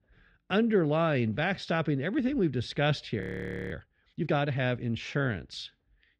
Underlying, backstopping everything we've discussed here, you've got to have insurance.